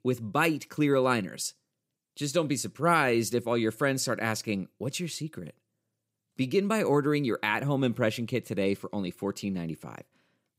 with bite clear aligners just don't be surprised if all your friends start asking what's your secret begin by ordering your at-home impression kit today for only